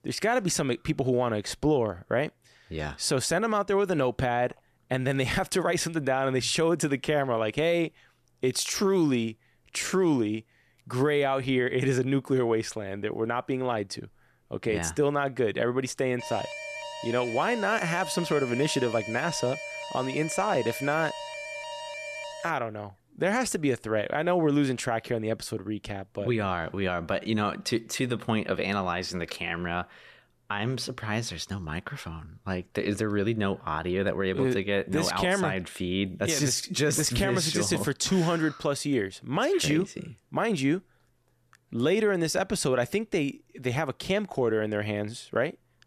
There's got to be some people who want to explore, right? Yeah. So send them out there with a notepad, and then they have to write something down, and they show it to the camera, like, hey, it's truly, truly gray out here. It is a nuclear wasteland. That we're not being lied to okay yeah. it's still not good everybody stay inside you know why not have some sort of initiative like nasa on the inside if not i don't know there has to be a threat i know we're losing track here on the episode recap but we are we are but you know to to the point of analyzing the camera i'm surprised there's no microphone like there, is there really no audio that we're able to get this no camera outside feed that's just yeah, just this, just this camera's existed for 200 plus years mind crazy. you mind you Later in this episode I think they they have a camcorder in their hands, right?